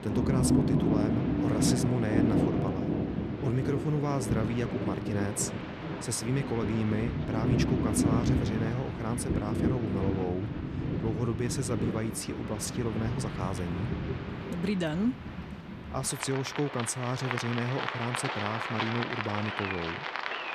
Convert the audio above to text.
Tentokrát s podtitulem o rasismu nejen na fotbale. Od mikrofonu vás zdraví Jakub Martinec se svými kolegymi právničkou kanceláře veřejného ochránce práv Janou Vumelovou, dlouhodobě se zabývající oblasti rovného zacházení. Dobrý den. A socioložkou kanceláře veřejného ochránce práv Marínou Urbánikovou.